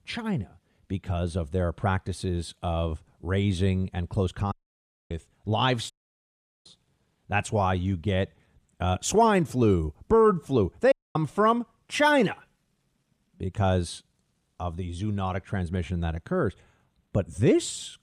China because of their practices of raising and close contact with livestock animals. That's why you get uh, swine flu, bird flu. They come from China because of the zoonotic transmission that occurs. But this